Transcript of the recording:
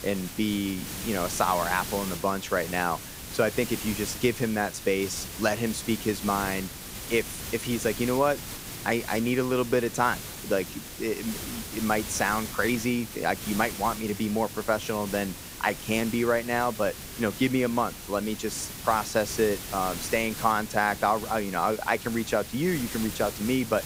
and be you know a sour apple in the bunch right now so i think if you just give him that space let him speak his mind if if he's like you know what i i need a little bit of time like it, it might sound crazy, like you might want me to be more professional than I can be right now. But you know, give me a month. Let me just process it. Um, Stay in contact. I'll, I, you know, I, I can reach out to you. You can reach out to me. But